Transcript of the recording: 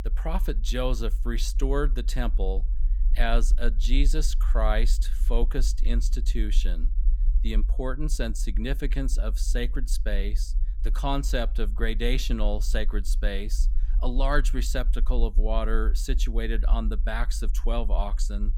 The prophet Joseph restored the temple. As a Jesus Christ focused institution, the importance and significance of sacred space, the concept of gradational sacred space, a large receptacle of water situated on the backs of 12 oxen,